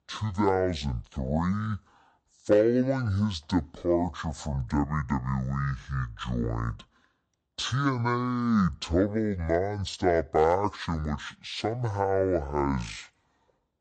Following his departure from WWE, he joined TNA, Total Nonstop Action, which somehow has